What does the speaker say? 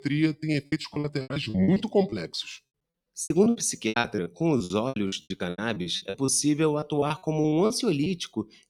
têm efeitos colaterais muito complexos. Segundo o psiquiatra, com os olhos de cannabis é possível atuar como um ansiolítico